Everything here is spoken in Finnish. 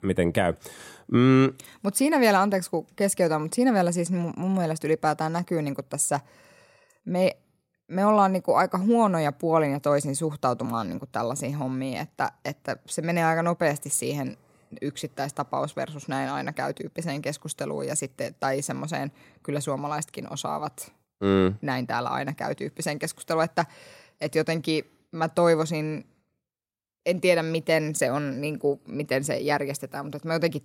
miten käy. Mm. Mutta siinä vielä, anteeksi kun keskeytän, mutta siinä vielä siis mun mielestä ylipäätään näkyy niin tässä, me, me ollaan niin aika huonoja puolin ja toisin suhtautumaan niin tällaisiin hommiin, että, että se menee aika nopeasti siihen yksittäistapaus versus näin aina käy keskusteluun ja sitten, tai semmoiseen kyllä suomalaisetkin osaavat näin täällä aina käy keskusteluun, että että jotenkin mä toivoisin, en tiedä miten se, on, niin kuin, miten se järjestetään, mutta että mä jotenkin